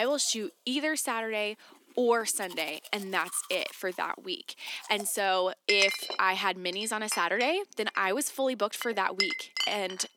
I will shoot either Saturday or Sunday, and that's it for that week. And so if I had minis on a Saturday, then I was fully booked for that week and